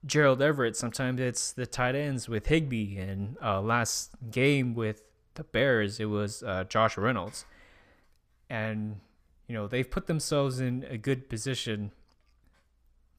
Gerald Everett. Sometimes it's the tight ends with Higby. And uh, last game with the Bears, it was uh, Josh Reynolds. And, you know, they've put themselves in a good position